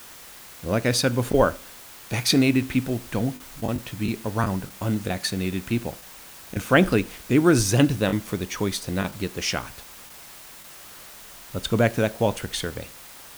and like i said before vaccinated people don't want to be around unvaccinated people and frankly they resent them for the choice to not get the shot let's go back to that qualtrics survey